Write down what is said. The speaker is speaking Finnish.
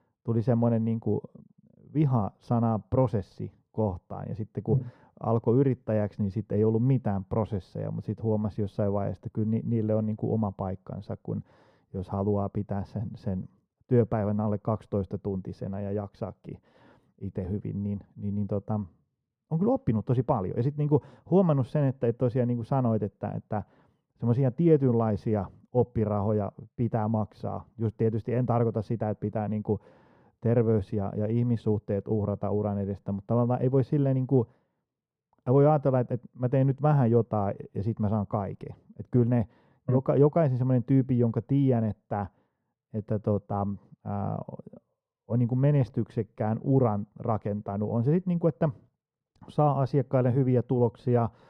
tuli semmoinen niin viha sana prosessi kohtaan ja sitten kun mm. alkoi yrittäjäksi, niin sitten ei ollut mitään prosesseja, mutta sitten huomasi jossain vaiheessa, että kyllä niille on niin kuin oma paikkansa, kun jos haluaa pitää sen, sen työpäivän alle 12-tuntisena ja jaksaakin itse hyvin, niin, niin, niin, niin tota, on kyllä oppinut tosi paljon ja sitten niin huomannut sen, että, että tosiaan niin kuin sanoit, että, että semmoisia tietynlaisia oppirahoja pitää maksaa, just tietysti en tarkoita sitä, että pitää niin kuin terveys- ja ihmissuhteet uhrata uran edestä, mutta ei voi silleen niin kuin Jeesu, voi ajatella, että mä teen nyt vähän jotain ja sitten mä saan kaiken, kyllä ne jokaisen semmoinen tyyppi, jonka tiedän, että, että on menestyksekkään uran rakentanut, on se sitten että saa asiakkaille hyviä tuloksia,